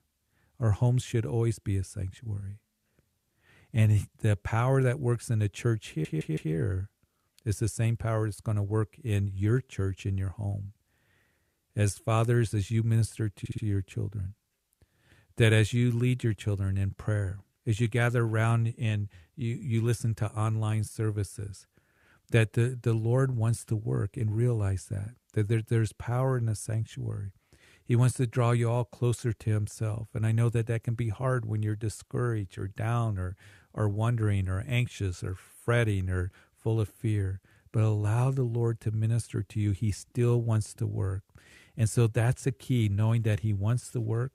Our homes should always be a sanctuary. And the power that works in the church here is the same power that's going to work in your church, in your home. As fathers, as you minister to your children, that as you lead your children in prayer, as you gather around and you you listen to online services, that the, the Lord wants to work and realize that. That there, there's power in a sanctuary. He wants to draw you all closer to himself and I know that that can be hard when you're discouraged or down or or wondering or anxious or fretting or full of fear but allow the Lord to minister to you he still wants to work and so that's a key knowing that he wants to work